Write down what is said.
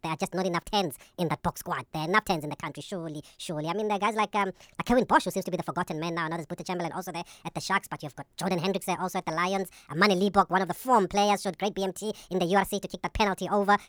there are just not enough tens in that box squad. There are enough tens in the country, surely, surely. I mean there are guys like um like Kevin Bosch who seems to be the forgotten man now. I know there's Buta Chamberlain also there at the Sharks, but you've got jordan hendrickse also at the lions Manny libock one of the form players showed great bmt in the urc to kick that penalty over